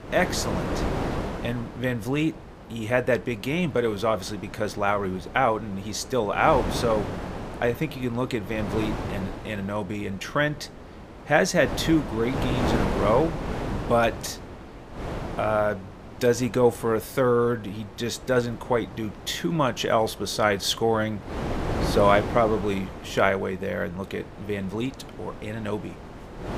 excellent. And Van Vliet, he had that big game, but it was obviously because Lowry was out, and he's still out. So I think you can look at Van Vliet and Ananobi, and Trent has had two great games in a row, but uh, does he go for a third? He just doesn't quite do too much else besides scoring so i probably shy away there and look at van vleet or ananobi